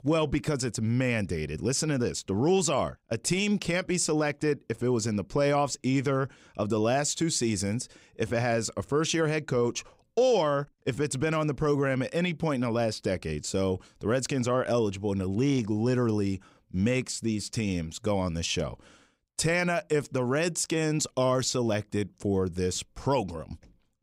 Well, because it's mandated. Listen to this: the rules are a team can't be selected if it was in the playoffs, either of the last two seasons, if it has a first-year head coach, or if it's been on the program at any point in the last decade. So the Redskins are eligible, and the league literally makes these teams go on the show. Tana, if the Redskins are selected for this program,